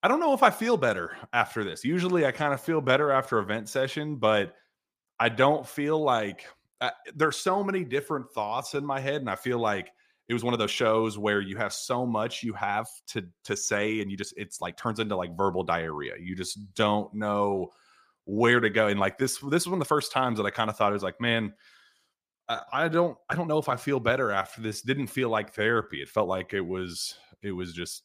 I don't know if I feel better after this. Usually, I kind of feel better after event session, but I don't feel like uh, there's so many different thoughts in my head, and I feel like it was one of those shows where you have so much you have to to say, and you just it's like turns into like verbal diarrhea. You just don't know where to go, and like this, this was one of the first times that I kind of thought it was like, man, I, I don't, I don't know if I feel better after this. Didn't feel like therapy. It felt like it was, it was just